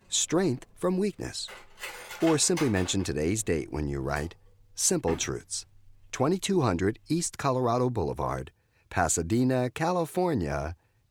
Strength from Weakness. Or simply mention today's date when you write Simple Truths, 2200 East Colorado Boulevard, Pasadena, California.